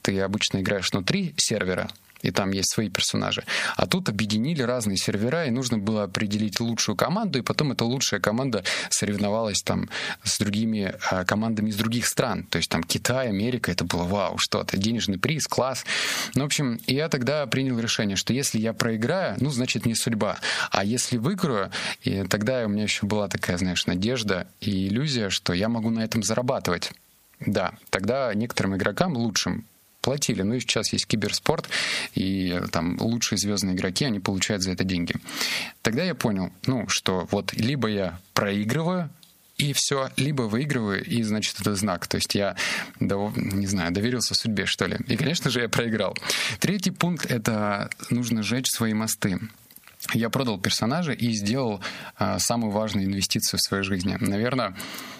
ты обычно играешь внутри сервера и там есть свои персонажи. А тут объединили разные сервера, и нужно было определить лучшую команду, и потом эта лучшая команда соревновалась там с другими командами из других стран. То есть там Китай, Америка, это было вау, что-то. Денежный приз, класс. Ну, в общем, я тогда принял решение, что если я проиграю, ну, значит, не судьба. А если выиграю, и тогда у меня еще была такая, знаешь, надежда и иллюзия, что я могу на этом зарабатывать. Да, тогда некоторым игрокам лучшим платили. но ну, сейчас есть киберспорт, и там лучшие звездные игроки, они получают за это деньги. Тогда я понял, ну, что вот либо я проигрываю, и все, либо выигрываю, и значит, это знак. То есть я, да, не знаю, доверился судьбе, что ли. И, конечно же, я проиграл. Третий пункт — это нужно сжечь свои мосты. Я продал персонажа и сделал а, самую важную инвестицию в своей жизни. Наверное,